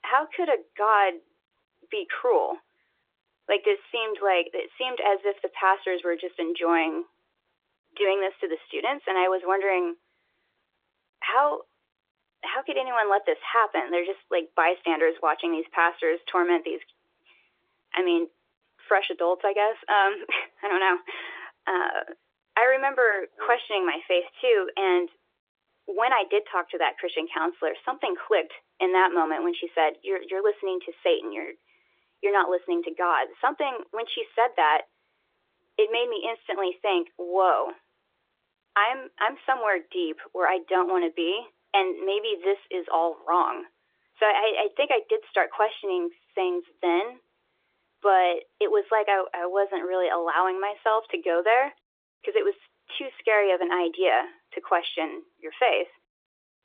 how could a God be cruel like this seemed like it seemed as if the pastors were just enjoying doing this to the students and i was wondering how how could anyone let this happen they're just like bystanders watching these pastors torment these i mean fresh adults i guess um i don't know uh i remember questioning my faith too and when i did talk to that christian counselor something clicked in that moment when she said you're you're listening to satan you're you're not listening to God. Something when she said that, it made me instantly think, whoa, I'm I'm somewhere deep where I don't want to be. And maybe this is all wrong. So I, I think I did start questioning things then, but it was like I, I wasn't really allowing myself to go there because it was too scary of an idea to question your faith.